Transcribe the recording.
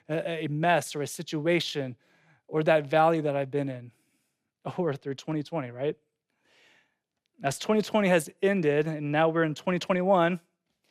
a mess or a situation or that valley that I've been in? or through 2020, right? As 2020 has ended and now we're in